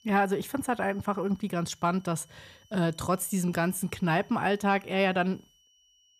Ja, also ich fand es halt einfach irgendwie ganz spannend, dass äh, trotz diesem ganzen Kneipenalltag er ja dann.